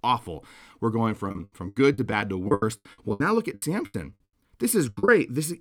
awful. We're going from from good to bad to worst. Well, now look at Samson this is great this is